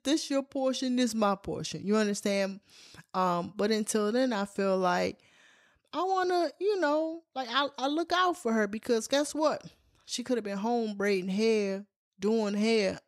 this your portion, this my portion. You understand? Um, but until then, I feel like I want to, you know, like I I look out for her because guess what? She could have been home braiding hair, doing hair,